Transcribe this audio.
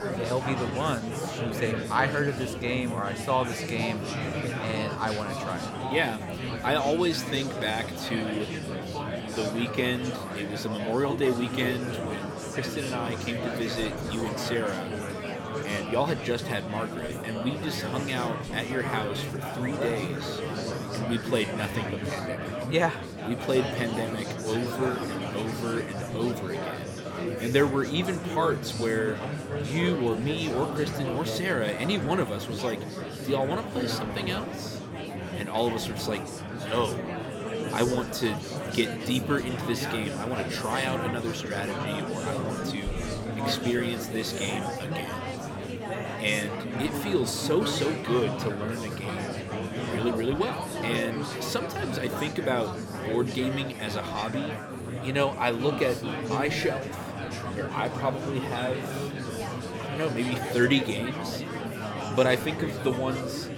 they'll be the ones who say, I heard of this game or I saw this game and I want to try it. Yeah. I always think back to the weekend. It was a Memorial Day weekend when Kristen and I came to visit you and Sarah. And y'all had just had Margaret, and we just hung out at your house for three days and we played nothing but Pandemic. Yeah. We played Pandemic over and over and over again. And there were even parts where you, or me, or Kristen, or Sarah, any one of us was like, Do y'all want to play something else? And all of us were just like, No, I want to get deeper into this game. I want to try out another strategy, or I want to experience this game again. And it feels so, so good to learn a game really, really well. And sometimes I think about board gaming as a hobby. You know, I look at my shelf where I probably have, I don't know, maybe 30 games. But I think of the ones